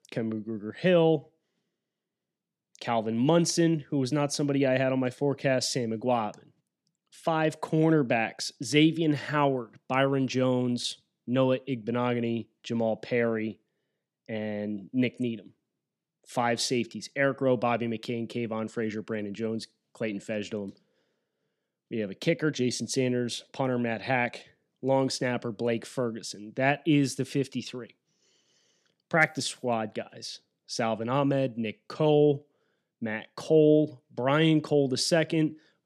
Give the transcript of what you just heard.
Kemba Hill, Calvin Munson, who was not somebody I had on my forecast. Sam Igwabon, five cornerbacks: Xavier Howard, Byron Jones, Noah Igbenogany, Jamal Perry, and Nick Needham. Five safeties: Eric Rowe, Bobby McCain, Kavon Frazier, Brandon Jones, Clayton Feddellum. We have a kicker, Jason Sanders. Punter Matt Hack, long snapper Blake Ferguson. That is the fifty-three. Practice squad guys Salvin Ahmed, Nick Cole, Matt Cole, Brian Cole II,